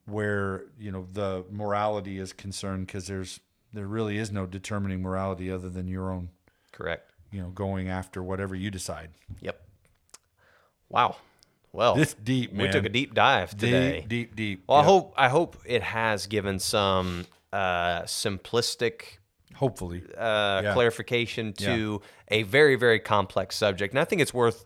where you know the morality is concerned cuz there's there really is no determining morality other than your own correct you know going after whatever you decide yep Wow. Well this deep, we took a deep dive today. Deep, deep. deep. Well, yeah. I hope I hope it has given some uh simplistic Hopefully. uh yeah. clarification to yeah. a very, very complex subject. And I think it's worth